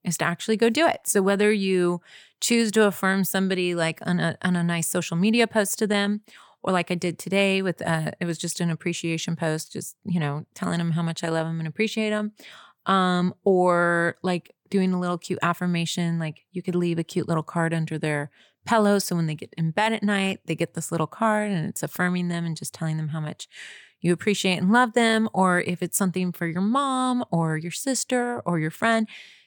is to actually go do it so whether you choose to affirm somebody like on a, on a nice social media post to them or like I did today with uh, it was just an appreciation post just you know telling them how much I love them and appreciate them um or like doing a little cute affirmation like you could leave a cute little card under their pillow so when they get in bed at night they get this little card and it's affirming them and just telling them how much you appreciate and love them or if it's something for your mom or your sister or your friend